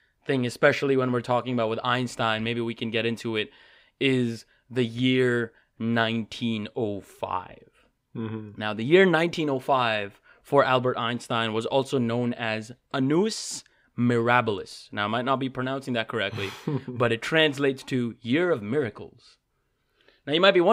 thing, especially when we're talking about with Einstein, maybe we can get into it, is the year 1905. Mm-hmm. Now the year 1905 for Albert Einstein was also known as a mirabilis now i might not be pronouncing that correctly but it translates to year of miracles now you might be